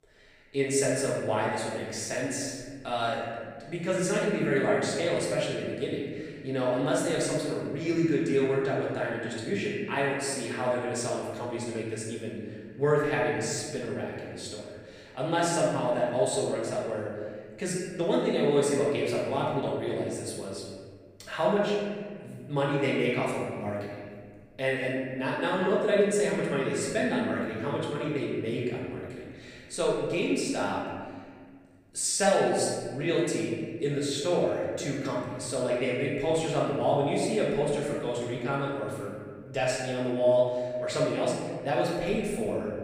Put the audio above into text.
in sense of why this would make sense, uh, because it's not going to be very large scale, especially in the beginning. You know, unless they have some sort of really good deal worked out with Diamond Distribution, I don't see how they're going to sell enough companies to make this even worth having a spinner rack in the store. Unless somehow that also works out where, because the one thing I will always say about GameStop and a lot of people don't realize this was how much money they make off of marketing. And, and not now note that i didn't say how much money they spend on marketing how much money they make on marketing so gamestop sells realty in the store to companies so like they have big posters on the wall when you see a poster for ghost recon or for destiny on the wall or something else that was paid for